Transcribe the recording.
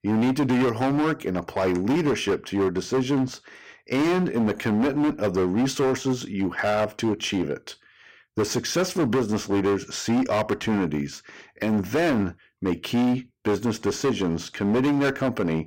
You need to do your homework and apply leadership to your decisions and in the commitment of the resources you have to achieve it. The successful business leaders see opportunities and then make key business decisions, committing their company